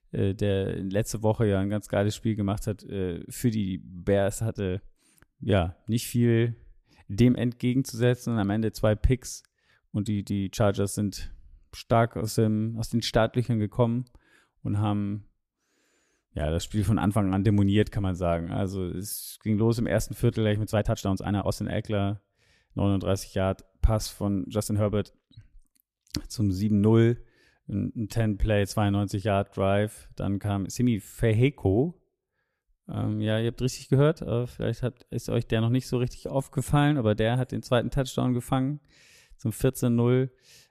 der letzte Woche ja ein ganz geiles Spiel gemacht hat, äh, für die Bears hatte, ja, nicht viel dem entgegenzusetzen am Ende zwei Picks und die, die Chargers sind stark aus dem, aus den Startlöchern gekommen und haben ja, das Spiel von Anfang an demoniert, kann man sagen. Also, es ging los im ersten Viertel gleich mit zwei Touchdowns. Einer, Austin Eckler, 39 Yard Pass von Justin Herbert zum 7-0, ein 10-Play, 92 Yard Drive. Dann kam Simi Feheko. Ähm, ja, ihr habt richtig gehört. Vielleicht hat, ist euch der noch nicht so richtig aufgefallen, aber der hat den zweiten Touchdown gefangen zum